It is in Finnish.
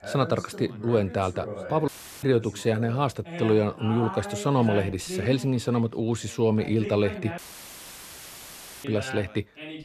sanatarkasti luen täältä Paavolaisen kirjoituksia ja hänen haastatteluja on julkaistu Sanomalehdissä Helsingin Sanomat, Uusi Suomi, Iltalehti, Ylioppilaslehti,